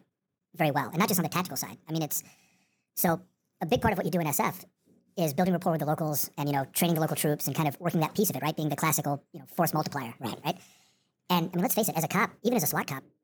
very well. And not just on the tactical side. I mean, it's so a big part of what you do in SF. Is building rapport with the locals and you know training the local troops and kind of working that piece of it right being the classical you know force multiplier right right and I mean let's face it as a cop even as a SWAT cop